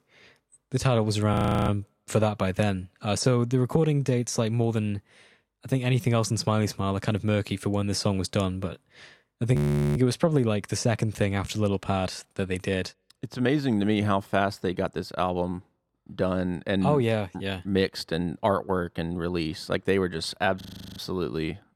the title was around for that by then. Uh, So the recording dates, like more than I think anything else in Smiley Smile, are kind of murky for when this song was done. But I think it was probably like the second thing after Little Pad that they did. It's amazing to me how fast they got this album. Done and oh, yeah, yeah, mixed and artwork and release. Like they were just absolutely